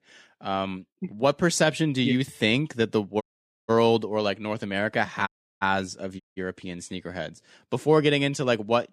Um, What perception do you think that the world or like North America has of European sneakerheads? Before getting into like what